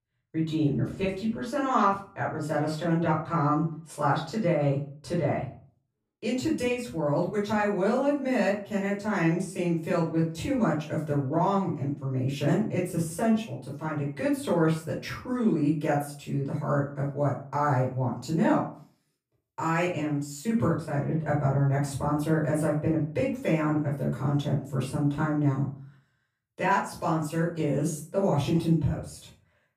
redeem your 50% off at rosettastone.com slash today today In today's world, which I will admit can at times seem filled with too much of the wrong information, it's essential to find a good source that truly gets to the heart of what I want to know. I am super excited about our next sponsor, as I've been a big fan of their content for some time now. That sponsor is The Washington Post.